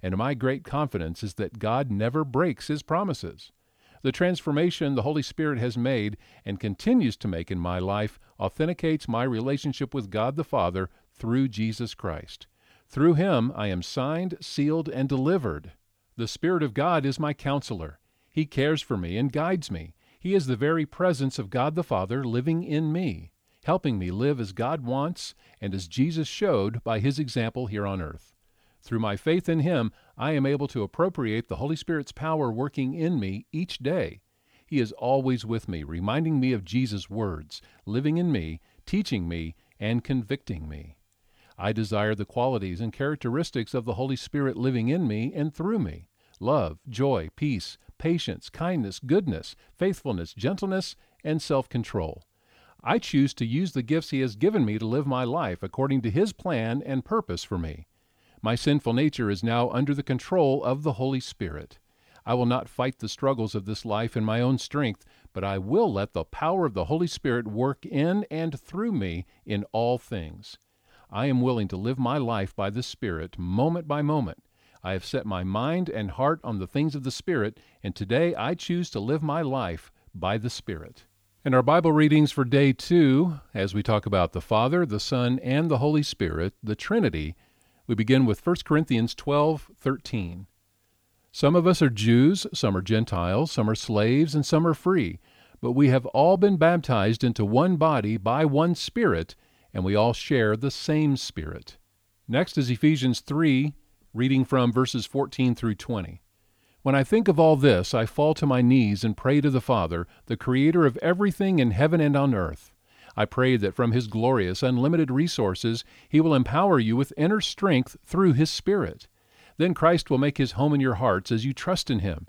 and my great confidence is that God never breaks His promises. The transformation the Holy Spirit has made, and continues to make in my life, authenticates my relationship with God the Father through Jesus Christ. Through Him I am signed, sealed, and delivered. The Spirit of God is my counselor. He cares for me and guides me. He is the very presence of God the Father living in me, helping me live as God wants and as Jesus showed by his example here on earth. Through my faith in him, I am able to appropriate the Holy Spirit's power working in me each day. He is always with me, reminding me of Jesus' words, living in me, teaching me, and convicting me. I desire the qualities and characteristics of the Holy Spirit living in me and through me. Love, joy, peace, patience, kindness, goodness, faithfulness, gentleness, and self-control. I choose to use the gifts He has given me to live my life according to His plan and purpose for me. My sinful nature is now under the control of the Holy Spirit. I will not fight the struggles of this life in my own strength, but I will let the power of the Holy Spirit work in and through me in all things i am willing to live my life by the spirit moment by moment i have set my mind and heart on the things of the spirit and today i choose to live my life by the spirit in our bible readings for day 2 as we talk about the father the son and the holy spirit the trinity we begin with 1 corinthians 12:13 some of us are jews some are gentiles some are slaves and some are free but we have all been baptized into one body by one spirit and we all share the same Spirit. Next is Ephesians 3, reading from verses 14 through 20. When I think of all this, I fall to my knees and pray to the Father, the Creator of everything in heaven and on earth. I pray that from His glorious, unlimited resources, He will empower you with inner strength through His Spirit. Then Christ will make His home in your hearts as you trust in Him.